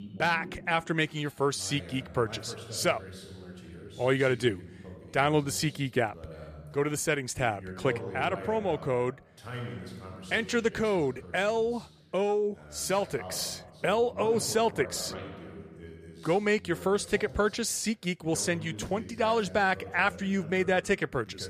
back after making your first Seek Geek purchase. So, all you got to do, download the Seek Geek app, go to the settings tab, click add a promo code, enter the code L O Celtics, L O Celtics. Go make your first ticket purchase. SeatGeek will send you twenty dollars back after you've made that ticket purchase.